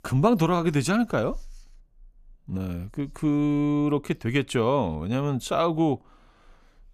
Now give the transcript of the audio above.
금방 돌아가게 되지 않을까요? 네. 그, 그렇게 되겠죠. 왜냐면 싸우고